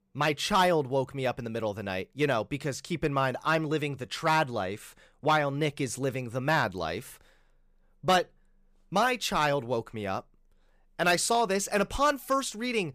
My child woke me up in the middle of the night, you know, because keep in mind, I'm living the trad life while Nick is living the mad life. But my child woke me up and I saw this. And upon first reading